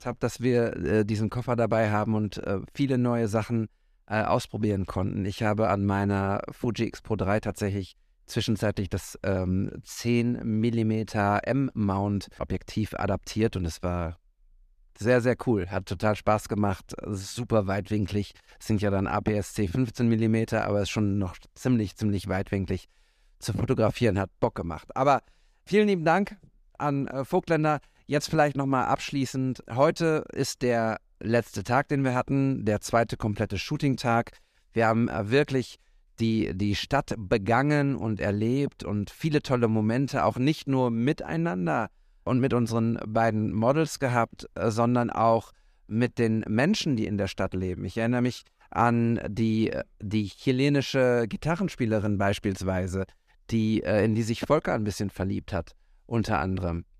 habt, dass wir äh, diesen Koffer dabei haben und äh, viele neue Sachen äh, ausprobieren konnten. Ich habe an meiner Fuji X Pro 3 tatsächlich zwischenzeitlich das ähm, 10mm M-Mount-Objektiv adaptiert und es war. Sehr, sehr cool. Hat total Spaß gemacht. Super weitwinklig. Sind ja dann APS-C 15 Millimeter, aber ist schon noch ziemlich, ziemlich weitwinklig. Zu fotografieren hat Bock gemacht. Aber vielen lieben Dank an Vogtländer. Jetzt vielleicht nochmal abschließend. Heute ist der letzte Tag, den wir hatten. Der zweite komplette Shooting-Tag. Wir haben wirklich die, die Stadt begangen und erlebt und viele tolle Momente, auch nicht nur miteinander. Und mit unseren beiden Models gehabt, sondern auch mit den Menschen, die in der Stadt leben. Ich erinnere mich an die, die chilenische Gitarrenspielerin, beispielsweise, die, in die sich Volker ein bisschen verliebt hat, unter anderem.